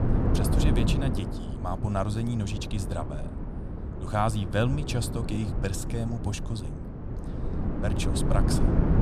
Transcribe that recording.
Přestože většina dětí má po narození nožičky zdravé, dochází velmi často k jejich brzkému poškození. Verčo, z praxe,